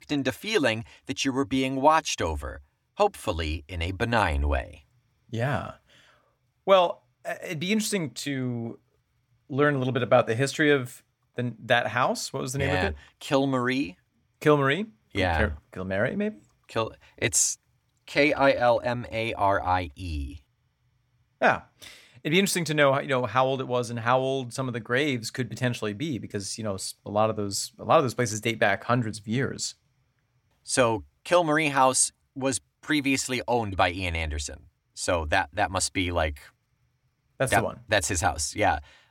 into feeling that you were being watched over, hopefully in a benign way. Yeah. Well, it'd be interesting to learn a little bit about the history of the, that house. What was the name yeah. of it? Kilmarie? Kilmarie? Yeah. Kilmarie maybe? Kil It's K I L M A R I E. Yeah. It'd be interesting to know, you know, how old it was and how old some of the graves could potentially be, because you know, a lot of those, a lot of those places date back hundreds of years. So Kilmarie House was previously owned by Ian Anderson, so that that must be like that's that, the one. That's his house. Yeah,